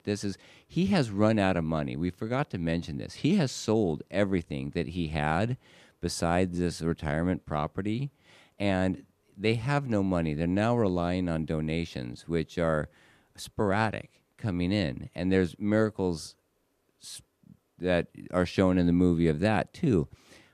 this is, he has run out of money. We forgot to mention this. He has sold everything that he had besides this retirement property, and they have no money. They're now relying on donations, which are sporadic coming in, and there's miracles that are shown in the movie of that too